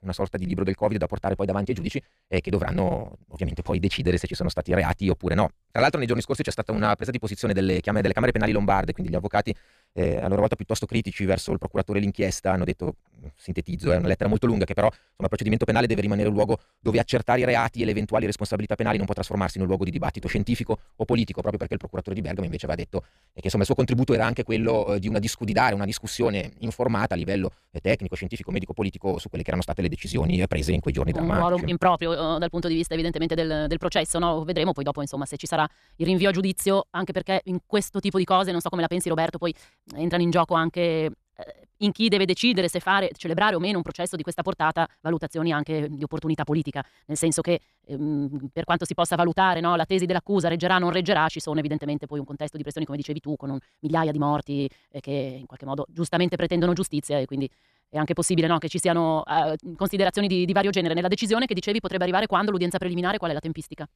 una sorta di libro del Covid da portare poi davanti ai giudici eh, che dovranno ovviamente poi decidere se ci sono stati reati oppure no. Tra l'altro nei giorni scorsi c'è stata una presa di posizione delle, chiame, delle Camere Penali Lombarde, quindi gli avvocati eh, a loro volta piuttosto critici verso il procuratore e l'inchiesta hanno detto, sintetizzo, è eh, una lettera molto lunga che però insomma, il procedimento penale deve rimanere un luogo dove accertare i reati e le eventuali responsabilità penali non può trasformarsi in un luogo di dibattito scientifico o politico proprio perché il procuratore di Bergamo invece aveva detto che insomma il suo contributo era anche quello eh, di, una discu- di dare una discussione informata a livello Tecnico, scientifico, medico, politico, su quelle che erano state le decisioni prese in quei giorni un drammatici. Un improprio dal punto di vista, evidentemente, del, del processo, no? vedremo poi dopo, insomma, se ci sarà il rinvio a giudizio, anche perché in questo tipo di cose, non so come la pensi, Roberto, poi entrano in gioco anche. Eh, in chi deve decidere se fare, celebrare o meno un processo di questa portata, valutazioni anche di opportunità politica, nel senso che ehm, per quanto si possa valutare no, la tesi dell'accusa, reggerà o non reggerà, ci sono evidentemente poi un contesto di pressioni, come dicevi tu, con un, migliaia di morti eh, che in qualche modo giustamente pretendono giustizia e quindi... È anche possibile no? che ci siano uh, considerazioni di, di vario genere nella decisione che dicevi potrebbe arrivare quando l'udienza preliminare, qual è la tempistica?